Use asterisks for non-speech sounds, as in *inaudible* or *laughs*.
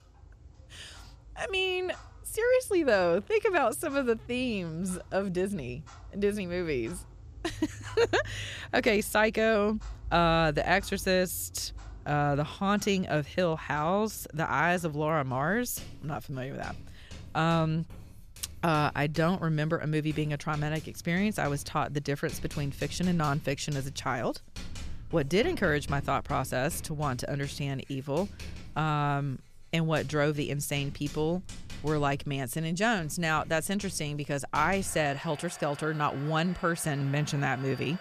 I mean, seriously though, think about some of the themes of Disney and Disney movies. *laughs* okay, Psycho, uh, The Exorcist, uh, The Haunting of Hill House, The Eyes of Laura Mars. I'm not familiar with that. Um, uh, I don't remember a movie being a traumatic experience. I was taught the difference between fiction and nonfiction as a child. What did encourage my thought process to want to understand evil um, and what drove the insane people were like Manson and Jones. Now, that's interesting because I said helter skelter, not one person mentioned that movie,